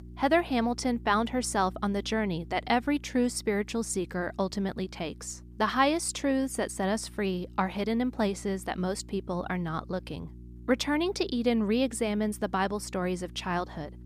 Heather Hamilton found herself on the journey that every true spiritual seeker ultimately takes. The highest truths that set us free are hidden in places that most people are not looking. Returning to Eden re examines the Bible stories of childhood